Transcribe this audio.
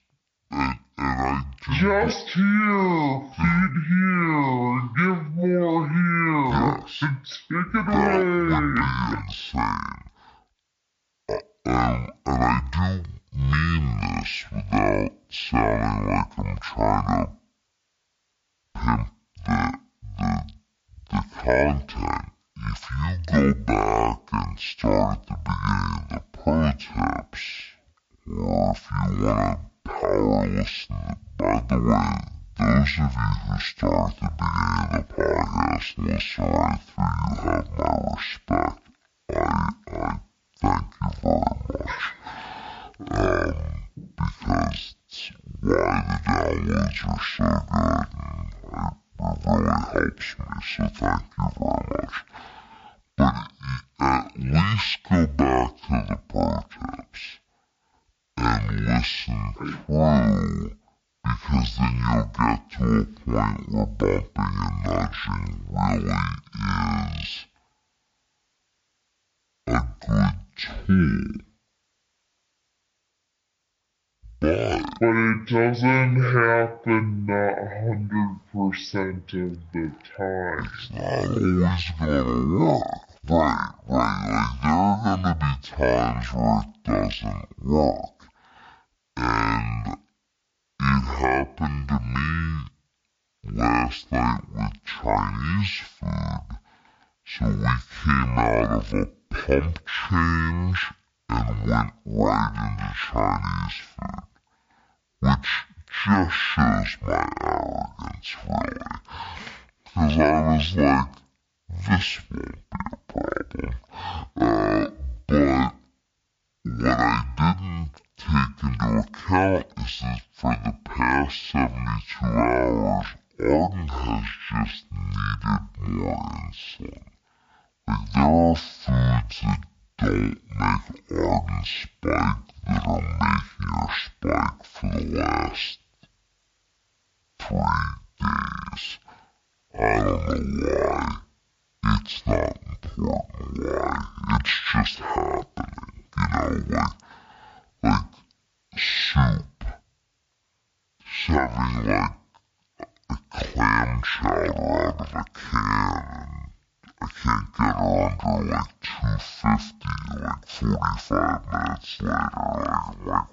And, and I do just here, feed here, give more here, yes, take it that away. That would be insane. I, and i do mean this without sounding like i'm trying to pimp the, the the content if you go back and start at the beginning of the pro tips or if you want to power listen to, by the way those of you who start at the beginning of the podcast and listen right through you have my respect i i thank you very much um because it's why the downloads are so good and i it really helps me so thank you very much but at least go back to the pro tips and listen through because then you'll get to a point where bumping and nudging really is a good tool, but but it doesn't happen not hundred percent of the time. It's not always going to work, right? Right. Like there are going to be times where it doesn't work, and it happened to me last night with Chinese food. So we came out of a pump change and went right into Chinese food, which just shows my arrogance, really, because I was like, "This won't be a problem." Uh, but what I didn't take into account is that for the past seventy two hours, Arden has just needed more insulin. Like there are foods that don't make Arden spike that are making her spike for the last 3 days. I don't know why. It's not important why. It's just happening, you know, like like soup. She's having like a clam chowder out of a can and I can't get her under like 250 like 45 minutes later. Like I'm